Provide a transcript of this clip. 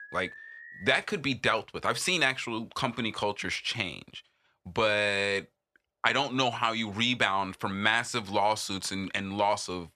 like that could be dealt with i've seen actual company cultures change but I don't know how you rebound from massive lawsuits and, and loss of